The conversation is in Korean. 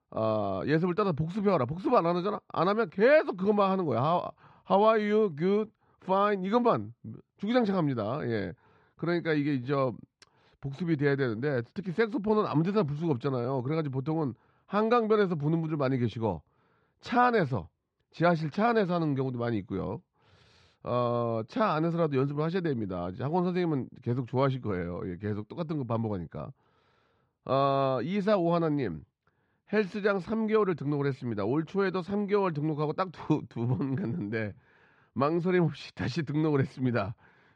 어 예습을 떠나 복습해와라. 복습 안 하잖아? 안 하면 계속 그것만 하는 거야. 하 o w are y o 이것만. 주기장착합니다. 예. 그러니까 이게 이제 복습이 돼야 되는데, 특히 섹소폰은 아무 데서 볼 수가 없잖아요. 그래가지고 보통은 한강변에서 부는 분들 많이 계시고, 차 안에서. 지하실 차 안에서 하는 경우도 많이 있고요. 어, 차 안에서라도 연습을 하셔야 됩니다. 학원 선생님은 계속 좋아하실 거예요. 계속 똑같은 거 반복하니까. 이사 어, 오하나님 헬스장 3개월을 등록을 했습니다. 올 초에도 3개월 등록하고 딱두번 두 갔는데 망설임 없이 다시 등록을 했습니다.